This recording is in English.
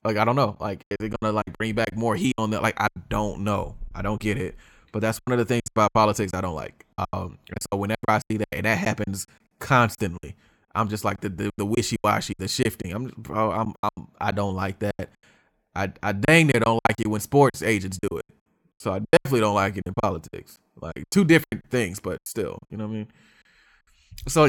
like i don't know like is it gonna like bring back more heat on that like i don't know i don't get it but that's one of the things about politics i don't like um and so whenever i see that and that happens constantly i'm just like the the, the wishy-washy the shifting i'm bro, i'm i'm i don't like that i i dang near don't like it when sports agents do it so i definitely don't like it in politics like two different things but still you know what i mean so